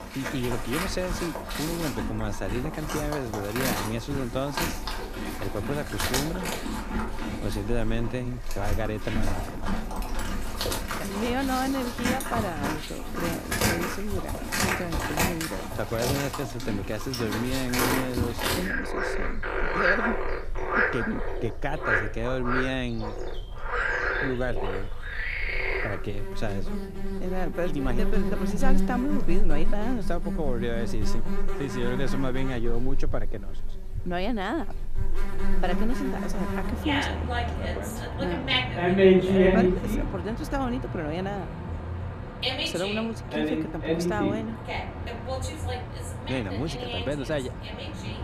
Y, y lo que yo no sé es si uno vuelve como a salir la cantidad de veces que daría en esos entonces, el cuerpo se acostumbra, o simplemente se va al más rápido pero va. El mío no da energía para eso, estoy segura. estoy segura. ¿Te acuerdas una vez que hasta te me quedaste dormida en uno de los. Teníamos ese sueño, me quedé dormida. Que, que Cata se quedó dormida en un lugar de. Él. ¿Para qué? O sea, eso. pero pues, Por si sí sabes, estaba muy aburrido, no hay nada. No, estaba un poco aburrido, eh. sí, sí. Sí, sí, yo creo que eso más bien ayudó mucho para que nos. No había nada. Nos ir para que nos sentamos? O sea, ¿a qué fuimos ahí? No me acuerdo. No. El bar por dentro estaba bonito, pero no había nada. Solo una musiquilla que tampoco estaba buena. No la música, tal vez, o no sea, ya